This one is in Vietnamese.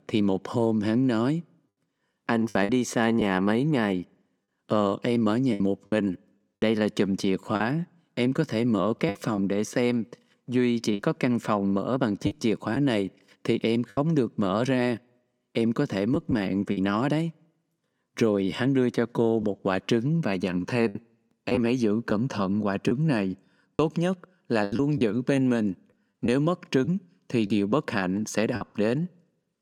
thì một hôm hắn nói anh phải đi xa nhà mấy ngày ờ em ở nhà một mình đây là chùm chìa khóa em có thể mở các phòng để xem duy chỉ có căn phòng mở bằng chiếc chìa khóa này thì em không được mở ra em có thể mất mạng vì nó đấy rồi hắn đưa cho cô một quả trứng và dặn thêm em hãy giữ cẩn thận quả trứng này tốt nhất là luôn giữ bên mình nếu mất trứng thì điều bất hạnh sẽ đọc đến